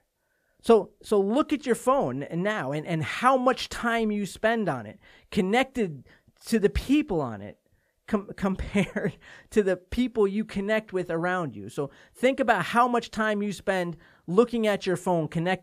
So, so look at your phone now and, and how much time you spend on it connected to the people on it com- compared to the people you connect with around you. So, think about how much time you spend looking at your phone